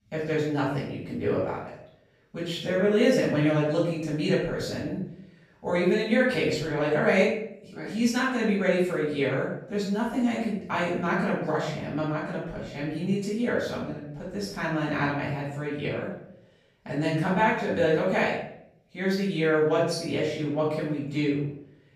if there's nothing you can do about it, which there really isn't when you're like looking to meet a person, or even in your case, where you're like, All right, he, right. he's not going to be ready for a year. There's nothing I can, I, I'm not going to rush him. I'm not going to push him. He needs a year. So I'm going to put this timeline out of my head for a year and then come back to it and be like, Okay, here's the year. What's the issue? What can we do?